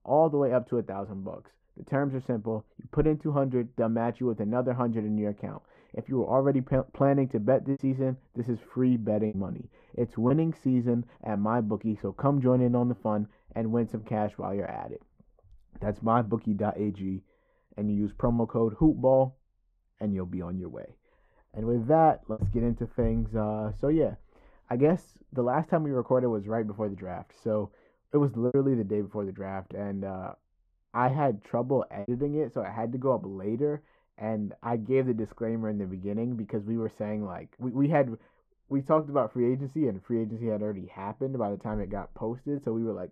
all the way up to a thousand bucks the terms are simple you put in 200 they'll match you with another 100 in your account if you were already p- planning to bet this season this is free betting money it's winning season at my bookie so come join in on the fun and win some cash while you're at it that's mybookie.ag and you use promo code hoopball and you'll be on your way and with that let's get into things uh so yeah i guess the last time we recorded was right before the draft so it was literally the day before the draft and uh I had trouble editing it. So I had to go up later and I gave the disclaimer in the beginning because we were saying like we, we had, we talked about free agency and free agency had already happened by the time it got posted. So we were